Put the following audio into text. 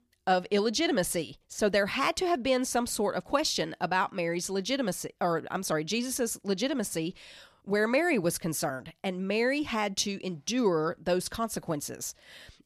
of illegitimacy. So there had to have been some sort of question about Mary's legitimacy or I'm sorry, Jesus's legitimacy where Mary was concerned, and Mary had to endure those consequences.